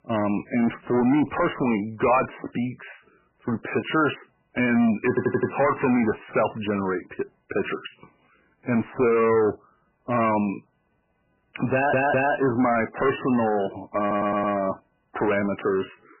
Um, and for me personally, God speaks through pictures. And it's hard for me to self-generate p- pictures, and so um, that is my personal uh, parameters